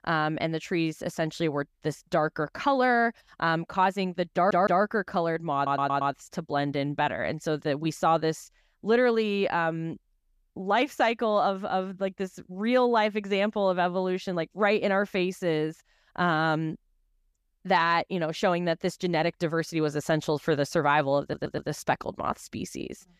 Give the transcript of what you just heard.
um, and the trees essentially were this darker color, um, causing the darker colored moths to blend in better. And so that we saw this literally um, life cycle of of like this real life example of evolution, like right in our faces. Um, that you know showing that this genetic diversity was essential for the survival of the speckled moth species